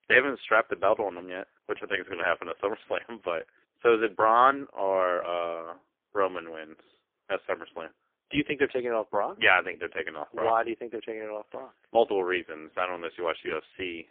They haven't strapped a belt on him yet, which I think is going to happen at SummerSlam fight. So is it Braun or uh, Roman wins at SummerSlam? Do you think they're taking it off Brock? Yeah, I think they're taking it off. Brock. Why do you think they're taking it off Brock? Multiple reasons. I don't know if you watched UFC